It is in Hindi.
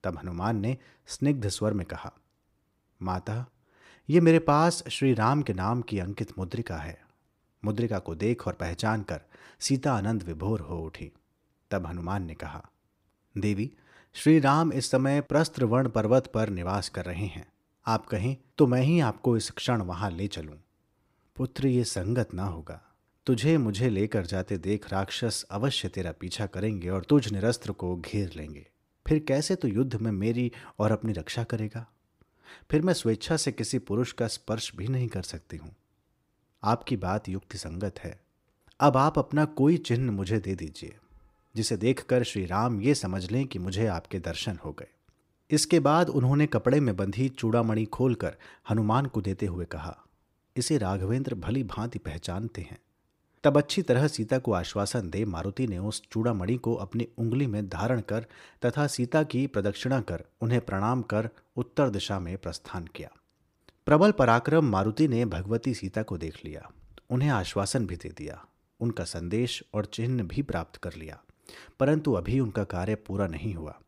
तब हनुमान ने स्निग्ध स्वर में कहा माता ये मेरे पास श्री राम के नाम की अंकित मुद्रिका है मुद्रिका को देख और पहचान कर सीता आनंद विभोर हो उठी तब हनुमान ने कहा देवी श्री राम इस समय प्रस्त्र वर्ण पर्वत पर निवास कर रहे हैं आप कहें तो मैं ही आपको इस क्षण वहां ले चलूं पुत्र ये संगत ना होगा तुझे मुझे लेकर जाते देख राक्षस अवश्य तेरा पीछा करेंगे और तुझ निरस्त्र को घेर लेंगे फिर कैसे तू तो युद्ध में मेरी और अपनी रक्षा करेगा फिर मैं स्वेच्छा से किसी पुरुष का स्पर्श भी नहीं कर सकती हूं आपकी बात युक्ति संगत है अब आप अपना कोई चिन्ह मुझे दे दीजिए जिसे देखकर श्री राम ये समझ लें कि मुझे आपके दर्शन हो गए इसके बाद उन्होंने कपड़े में बंधी चूड़ामणि खोलकर हनुमान को देते हुए कहा इसे राघवेंद्र भली भांति पहचानते हैं तब अच्छी तरह सीता को आश्वासन दे मारुति ने उस चूड़ामणि को अपनी उंगली में धारण कर तथा सीता की प्रदक्षिणा कर उन्हें प्रणाम कर उत्तर दिशा में प्रस्थान किया प्रबल पराक्रम मारुति ने भगवती सीता को देख लिया उन्हें आश्वासन भी दे दिया उनका संदेश और चिन्ह भी प्राप्त कर लिया परंतु अभी उनका कार्य पूरा नहीं हुआ